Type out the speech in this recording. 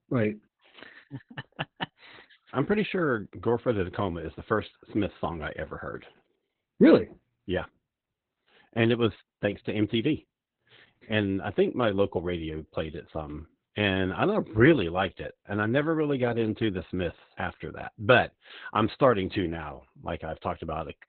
right? I'm pretty sure Girlfriend of Tacoma is the first Smith song I ever heard. Really? Yeah. And it was thanks to MTV. And I think my local radio played it some. And I really liked it. And I never really got into the Smiths after that. But I'm starting to now. Like I've talked about a,